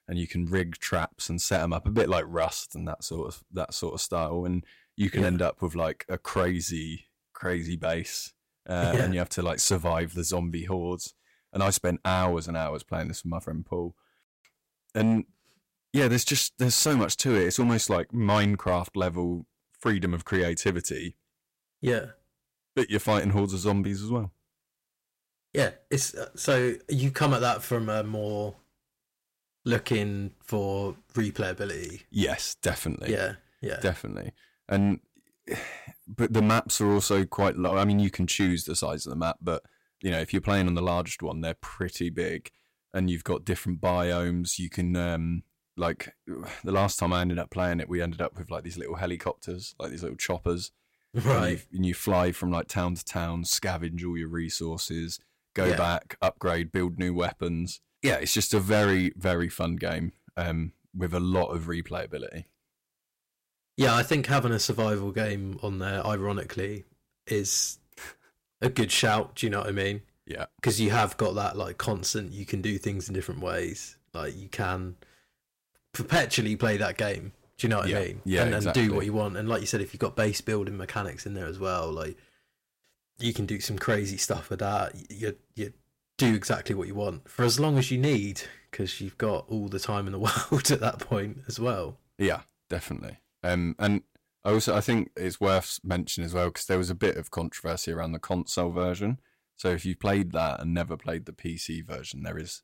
and you can rig traps and set them up a bit like rust and that sort of that sort of style and you can yeah. end up with like a crazy crazy base uh, yeah. and you have to like survive the zombie hordes and I spent hours and hours playing this with my friend Paul, and yeah, there's just there's so much to it. It's almost like Minecraft level freedom of creativity. Yeah, but you're fighting hordes of zombies as well. Yeah, it's uh, so you come at that from a more looking for replayability. Yes, definitely. Yeah, yeah, definitely. And but the maps are also quite low. I mean, you can choose the size of the map, but you know if you're playing on the largest one they're pretty big and you've got different biomes you can um like the last time i ended up playing it we ended up with like these little helicopters like these little choppers right and you, and you fly from like town to town scavenge all your resources go yeah. back upgrade build new weapons yeah it's just a very very fun game um with a lot of replayability yeah i think having a survival game on there ironically is a good shout, do you know what I mean? Yeah. Because you have got that like constant. You can do things in different ways. Like you can perpetually play that game. Do you know what yeah. I mean? Yeah. And, exactly. and do what you want. And like you said, if you've got base building mechanics in there as well, like you can do some crazy stuff with that. You you do exactly what you want for as long as you need because you've got all the time in the world at that point as well. Yeah, definitely. Um, and. Also, I think it's worth mentioning as well because there was a bit of controversy around the console version. So, if you played that and never played the PC version, there is